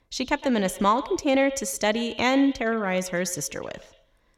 she kept them in a small container to study and terrorize her sister with.